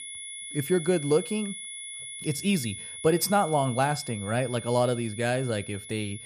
if you're good looking, it's easy. But it's not long lasting, right? Like a lot of these guys, like if they